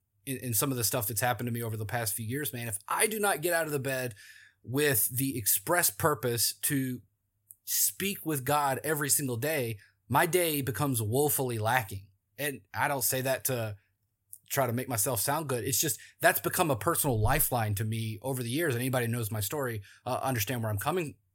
in, in some of the stuff that's happened to me over the past few years, man, if I do not get out of the bed, with the express purpose to speak with god every single day my day becomes woefully lacking and i don't say that to try to make myself sound good it's just that's become a personal lifeline to me over the years and anybody who knows my story uh, understand where i'm coming